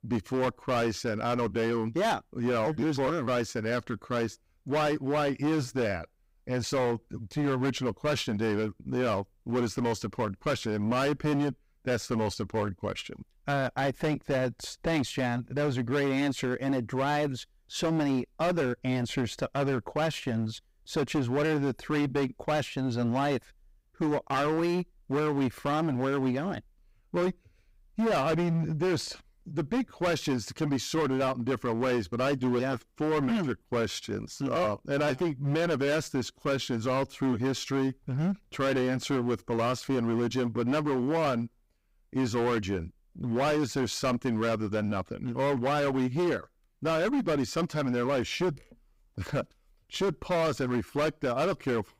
before christ and anno domini yeah you know before christ and after christ why why is that and so to your original question david you know what is the most important question in my opinion that's the most important question uh, i think that's thanks john that was a great answer and it drives so many other answers to other questions such as, what are the three big questions in life? Who are we? Where are we from? And where are we going? Well, yeah, I mean, there's the big questions that can be sorted out in different ways, but I do it with yeah. the four major questions. Oh. Uh, and I think men have asked these questions all through history, mm-hmm. try to answer it with philosophy and religion. But number one is origin why is there something rather than nothing? Mm-hmm. Or why are we here? Now, everybody sometime in their life should. Should pause and reflect. Uh, I don't care